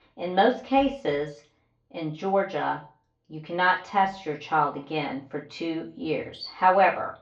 In most cases in Georgia, you cannot test your child again for two years. However,